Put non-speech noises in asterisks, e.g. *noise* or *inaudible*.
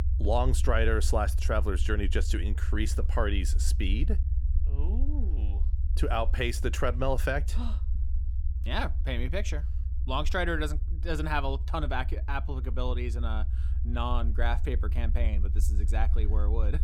long strider slash traveler's journey just to increase the party's speed Ooh, to outpace the treadmill effect. *gasps* yeah. Paint me a picture. Longstrider doesn't, doesn't have a ton of ac- applicabilities in a non graph paper campaign, but this is exactly where it would.